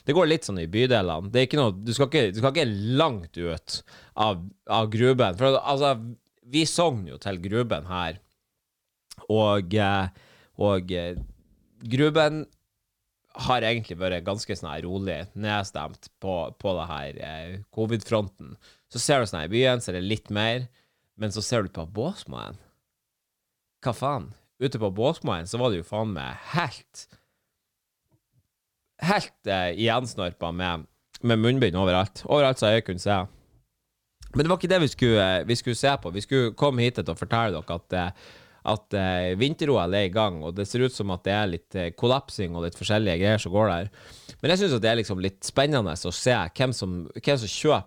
Det går litt sånn i bydelene. Det er ikke noe... Du skal ikke, du skal ikke langt ut av, av Gruben. For altså, vi sogner jo til Gruben her. Og, og Gruben har egentlig vært ganske sånn her rolig, nedstemt på, på det her eh, covid-fronten. Så ser du sånn her i byen så er det litt mer, men så ser du på Båsmåen Hva faen? Ute på Båsmåen så var det jo faen meg helt Helt igjen eh, snorper med, med munnbind overalt, overalt så øyet kunne se. Men det var ikke det vi skulle, eh, vi skulle se på. Vi skulle komme hit til å fortelle dere at eh, at eh, vinter-OL er i gang, og det ser ut som at det er litt eh, kollapsing og litt forskjellige greier som går der. Men jeg syns at det er liksom litt spennende å se hvem som, hvem som